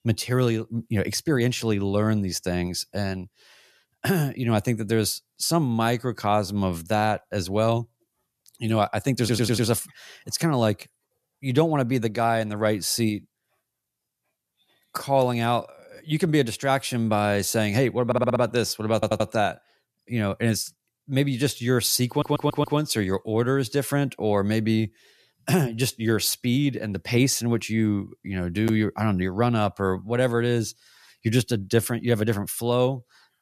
materially you know experientially learn these things and you know i think that there's some microcosm of that as well you know i, I think there's a it's kind of like you don't want to be the guy in the right seat calling out you can be a distraction by saying hey what about this what about that you know and it's maybe just your sequence or your order is different or maybe just your speed and the pace in which you you know do your i don't know your run up or whatever it is you're just a different. You have a different flow,